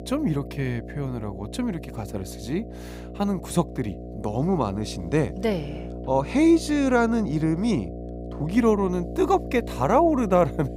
이렇게 표현을 하고, 어쩜 이렇게 가사를 쓰지? 하는 구석들이 너무 많으신데, 네. 어, 헤이즈라는 이름이 독일어로는 뜨겁게